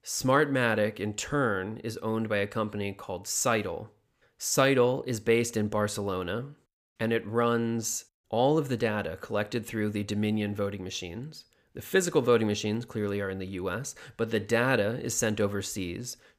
Smartmatic, in turn, is owned by a company called Cytel. Cytel is based in Barcelona and it runs all of the data collected through the Dominion voting machines. The physical voting machines clearly are in the US, but the data is sent overseas